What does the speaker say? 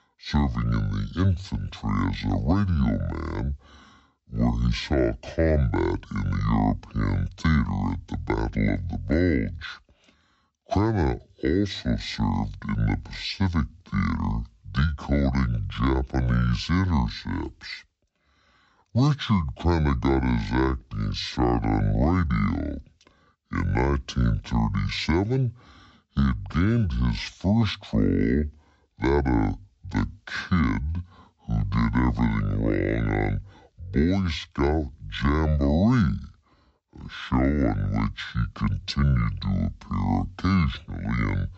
Serving in the infantry as a radio man, where he saw combat in the European theater at the Battle of the Bulge. Krenna also served in the Pacific theater decoding Japanese intercepts. Richard Krenna got his acting start on radio. In 1937, he had gained his first role, that of the kid who did everything wrong, on Boy Scout Jamboree, a show on which he continued to appear occasionally in